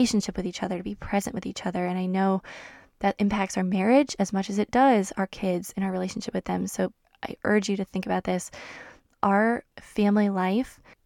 with each other, to be present with each other. And I know that impacts our marriage as much as it does our kids and our relationship with them. So I urge you to think about this our family life